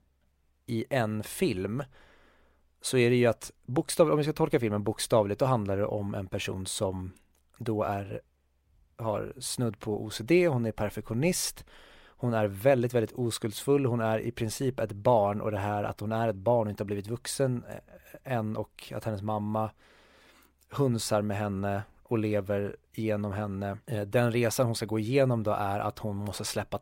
i en film. Så är det ju att bokstav om vi ska tolka filmen bokstavligt, då handlar det om en person som då är har snudd på OCD, hon är perfektionist, hon är väldigt, väldigt oskuldsfull, hon är i princip ett barn och det här att hon är ett barn och inte har blivit vuxen än och att hennes mamma hunsar med henne och lever genom henne. Den resan hon ska gå igenom då är att hon måste släppa